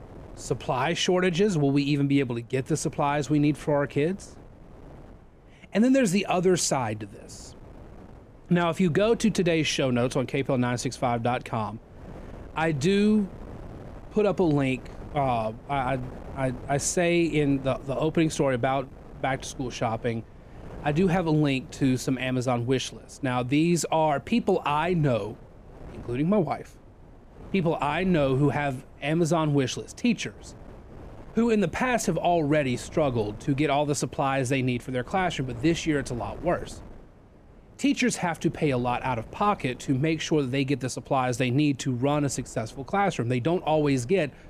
Supply shortages? Will we even be able to get the supplies we need for our kids? And then there's the other side to this. Now, if you go to today's show notes on KPL965.com, I do put up a link uh, I, I, I say in the, the opening story about back-to-school shopping. I do have a link to some Amazon wish lists. Now these are people I know, including my wife. People I know who have Amazon wish wishlists, teachers who in the past have already struggled to get all the supplies they need for their classroom, but this year it's a lot worse. Teachers have to pay a lot out of pocket to make sure that they get the supplies they need to run a successful classroom. They don't always get